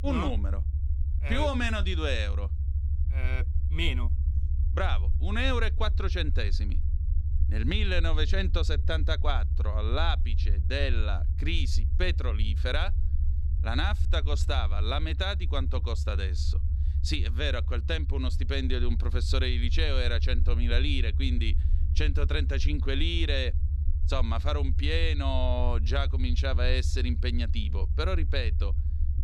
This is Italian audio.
un no. numero. Eh, Più o meno di 2 euro. Eh, meno. Bravo, 1 euro e 4 centesimi. Nel 1974, all'apice della crisi petrolifera, la nafta costava la metà di quanto costa adesso. Sì, è vero, a quel tempo uno stipendio di un professore di liceo era 100.000 lire, quindi 135 lire, insomma, fare un pieno già cominciava a essere impegnativo. Però ripeto,